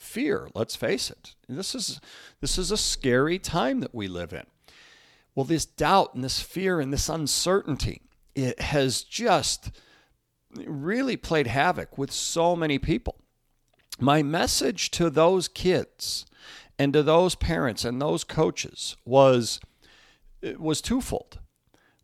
fear. Let's face it. This is this is a scary time that we live in well this doubt and this fear and this uncertainty it has just really played havoc with so many people my message to those kids and to those parents and those coaches was, it was twofold